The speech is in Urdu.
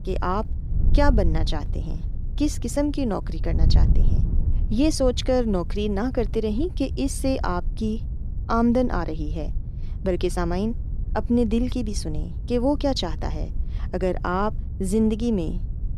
کہ آپ کیا بننا چاہتے ہیں کس قسم کی نوکری کرنا چاہتے ہیں یہ سوچ کر نوکری نہ کرتے رہیں کہ اس سے آپ کی آمدن آ رہی ہے بلکہ سامعین اپنے دل کی بھی سنیں کہ وہ کیا چاہتا ہے اگر آپ زندگی میں